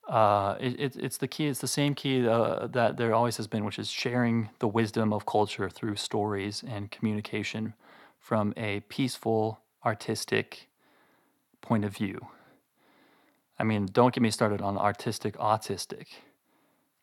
it, it, it's the key, it's the same key uh, that there always has been, which is sharing the wisdom of culture through stories and communication from a peaceful, artistic point of view. I mean, don't get me started on artistic, autistic.